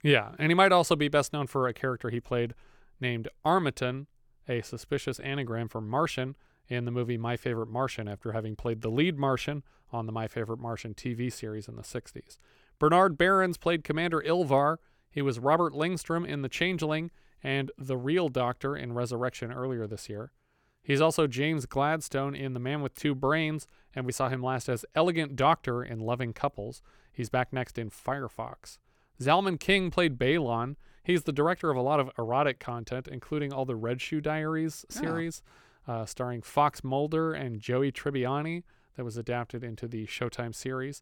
Yeah, and he might also be best known for a character he played named Armiton, a suspicious anagram for Martian in the movie My Favorite Martian, after having played the lead Martian on the My Favorite Martian TV series in the 60s. Bernard Behrens played Commander Ilvar. He was Robert Lingstrom in The Changeling and The Real Doctor in Resurrection earlier this year. He's also James Gladstone in The Man with Two Brains, and we saw him last as Elegant Doctor in Loving Couples. He's back next in Firefox. Zalman King played Balon. He's the director of a lot of erotic content, including all the Red Shoe Diaries series, yeah. uh, starring Fox Mulder and Joey Tribbiani, that was adapted into the Showtime series.